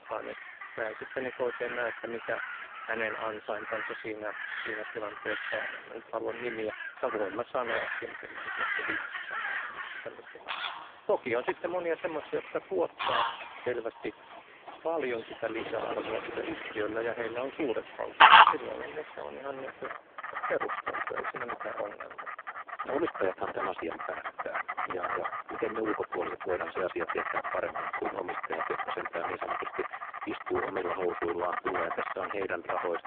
niin mä en sitten niin oikein näe, että mikä hänen ansaintansa siinä, siinä tilanteessa on. En mä nyt halua nimiä tai voin mä sanoakin, mutta en mä nyt ehkä viitsi sanoa, että missä tämmöistä tapahtuu. Toki on sitten monia semmoisia, jotka tuottaa selvästi paljon sitä lisäarvoa sille yhtiöllä ja heillä on suuret palkkiot. Silloin on, musta on ihan niin kuin perusteltu, ei siinä mikään ongelma ole. Omistajathan tämän asian päättää. Ja, ja, miten me ulkopuoliset voidaan se asia tietää paremmin kuin omistajat, jotka sentään niin sanotusti istuu omilla housuillaan tuleen. Tässä on heidän